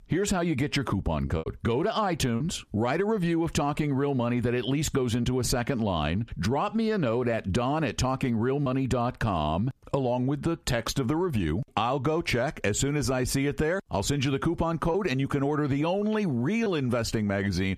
Here's how you get your coupon code Go to iTunes, write a review of Talking Real Money that at least goes into a second line, drop me a note at don at Along with the text of the review, I'll go check. As soon as I see it there, I'll send you the coupon code and you can order the only real investing magazine,